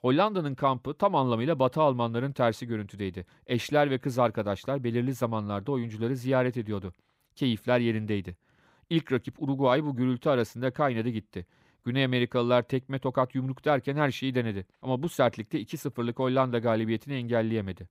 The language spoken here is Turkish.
Hollanda'nın kampı tam anlamıyla Batı Almanların tersi görüntüdeydi. Eşler ve kız arkadaşlar belirli zamanlarda oyuncuları ziyaret ediyordu. Keyifler yerindeydi. İlk rakip Uruguay bu gürültü arasında kaynadı gitti. Güney Amerikalılar tekme tokat yumruk derken her şeyi denedi. Ama bu sertlikte 2-0'lık Hollanda galibiyetini engelleyemedi.